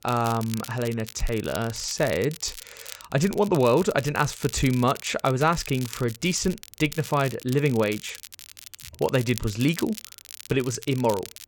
um, Helena Taylor said, "I didn't want the world. I didn't ask for too much. I was asking for a decent, dignified living wage. What they did was legal, but it was immoral.